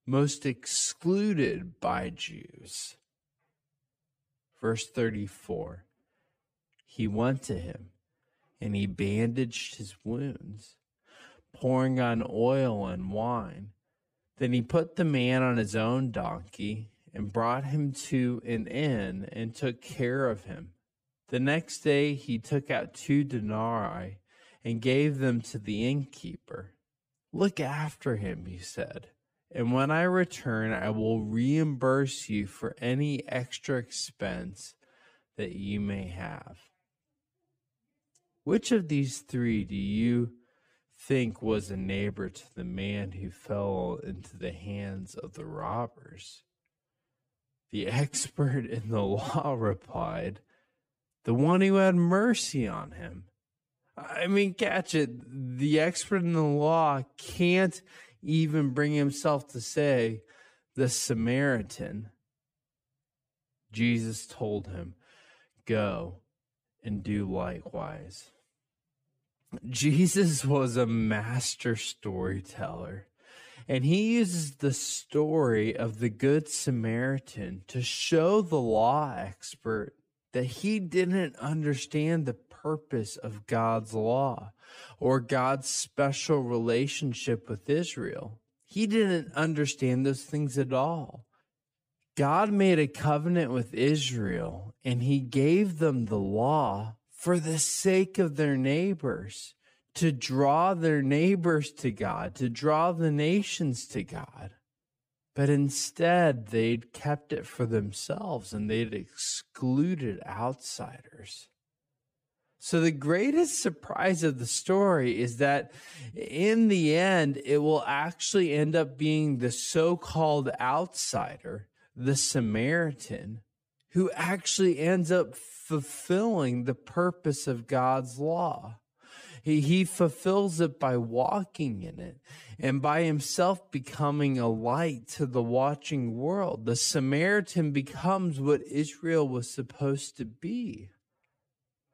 Most excluded by Jews. Verse 34. He went to him, and he bandaged his wounds, pouring on oil and wine. Then he put the man on his own donkey, and brought him to an inn, and took care of him. The next day he took out two denarii, and gave them to the innkeeper. Look after him, he said, and when I return, I will reimburse you for any extra expense that you may have. Which of these three do you think was a neighbor to the man who fell into the hands of the robbers? The expert in the law replied, the one who had mercy on him. I mean, catch it. The expert in the law can't even bring himself to say, the Samaritan. Jesus told him, go and do likewise. Jesus was a master storyteller, and he uses the story of the Good Samaritan to show the law expert that he didn't understand the purpose of God's law or God's special relationship with Israel. He didn't understand those things at all. God made a covenant with Israel and he gave them the law for the sake of their neighbors, to draw their neighbors to God, to draw the nations to God. But instead, they'd kept it for themselves and they'd excluded outsiders. So, the greatest surprise of the story is that in the end, it will actually end up being the so called outsider, the Samaritan, who actually ends up fulfilling the purpose of God's law. He fulfills it by walking in it and by himself becoming a light to the watching world. The Samaritan becomes what Israel was supposed to be.